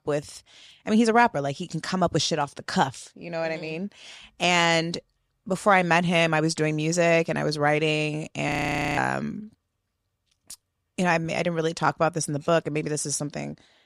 with i mean he's a rapper like he can come up with shit off the cuff you know what i mean mm-hmm. and before i met him i was doing music and i was writing and um you know I, I didn't really talk about this in the book and maybe this is something